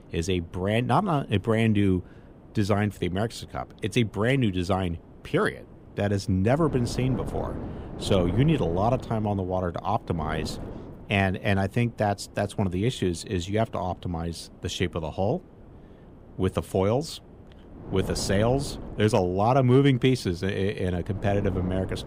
is a brand, not, not a brand new design for the America's Cup. It's a brand new design, period. That has never been seen before. So you need a lot of time on the water to optimize, and and I think that's that's one of the issues is you have to optimize the shape of the hull with the foils, with the sails. There's a lot of moving pieces in a competitive America's